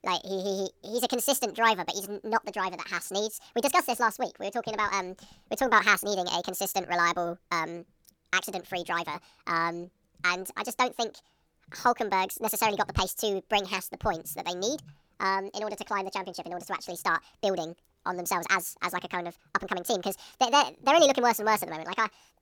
Like he, he, he, he's a consistent driver. But he's not the driver that Haas needs. We discussed this last week. We were talking about um, we we're talking about Haas needing a consistent, reliable um accident free driver um, and i just don't think hulkenberg's necessarily got the pace to bring Haas the points that they need um, in order to climb the championship in order to actually start building on themselves as as like a kind of up and coming team because they they they're only looking worse and worse at the moment like i